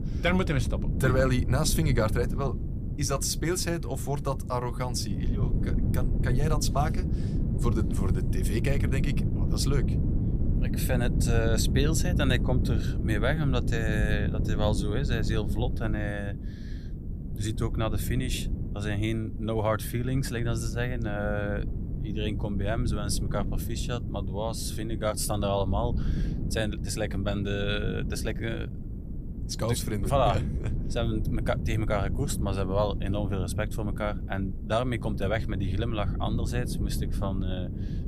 Daar moet hij we stappen Terwijl hij naast Vingegaard rijdt. Wel, is dat speelsheid of wordt dat arrogantie? Iljo, kan, kan jij dat smaken? Voor de, voor de tv-kijker denk ik, oh, dat is leuk. Ik vind het uh, speelsheid en hij komt er mee weg omdat hij, dat hij wel zo is. Hij is heel vlot en hij Je ziet ook naar de finish. Er zijn geen no hard feelings, lijkt dat ze zeggen. Uh, iedereen komt bij hem, ze wensen elkaar proficiat. Maddois, Vinegard staan er allemaal. Het, zijn, het is lekker een bende. Het is like een... Voilà. Ja. Ze hebben meka- tegen elkaar gekoest, maar ze hebben wel enorm veel respect voor elkaar. En daarmee komt hij weg met die glimlach. Anderzijds moest ik van